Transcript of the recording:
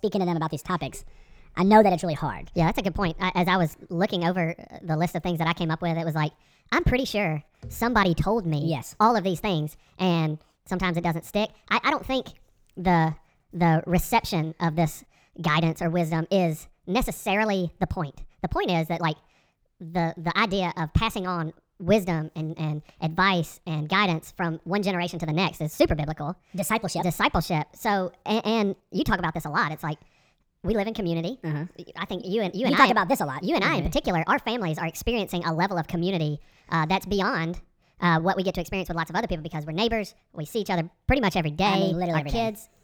to them about these topics, I know that it's really hard. Yeah, that's a good point. I, as I was looking over the list of things that I came up with, it was like, I'm pretty sure. Somebody told me, yes. all of these things, and sometimes it doesn't stick. I, I don't think the, the reception of this guidance or wisdom is necessarily the point. The point is that like the the idea of passing on wisdom and, and advice and guidance from one generation to the next is super biblical discipleship discipleship so and, and you talk about this a lot it's like we live in community uh-huh. i think you and you, you and talk I, about this a lot you and mm-hmm. i in particular our families are experiencing a level of community uh, that's beyond uh, what we get to experience with lots of other people because we're neighbors we see each other pretty much every day I mean, literally our every kids day.